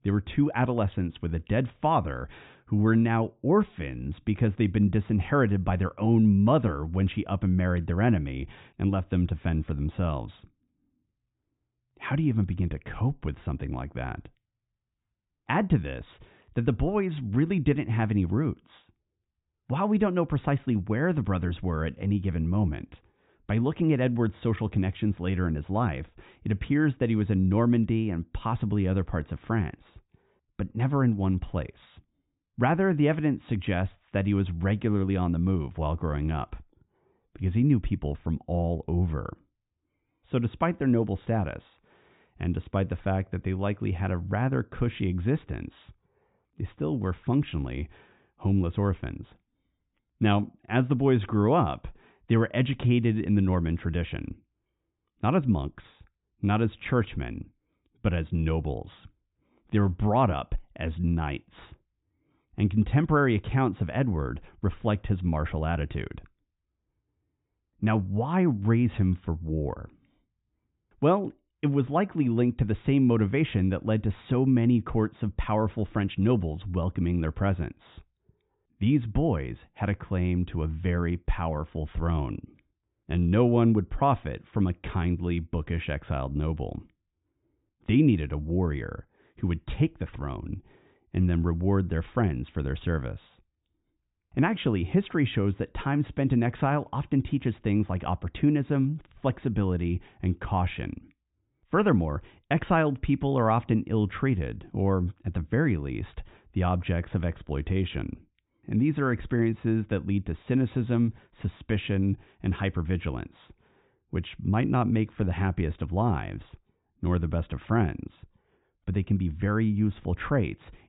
they were two adolescents with a dead father who were now orphans because they'd been disinherited by their own mother when she up and married their enemy and left them to fend for themselves. How do you even begin to cope with something like that? Add to this that the boys really didn't have any roots. While we don't know precisely where the brothers were at any given moment, by looking at Edward's social connections later in his life, it appears that he was in Normandy and possibly other parts of France, but never in one place. Rather, the evidence suggests that he was regularly on the move while growing up, because he knew people from all over. So, despite their noble status, and despite the fact that they likely had a rather cushy existence they still were functionally homeless orphans now as the boys grew up they were educated in the norman tradition not as monks not as churchmen but as nobles they were brought up as knights and contemporary accounts of edward reflect his martial attitude now why raise him for war well it was likely linked to the same motivation that led to so many courts of powerful French nobles welcoming their presence. These boys had a claim to a very powerful throne, and no one would profit from a kindly, bookish, exiled noble. They needed a warrior who would take the throne and then reward their friends for their service. And actually, history shows that time spent in exile often teaches things like opportunism, flexibility, and caution. Furthermore, exiled people are often ill treated, or at the very least, the objects of exploitation. And these are experiences that lead to cynicism, suspicion, and hypervigilance, which might not make for the happiest of lives, nor the best of friends, but they can be very useful traits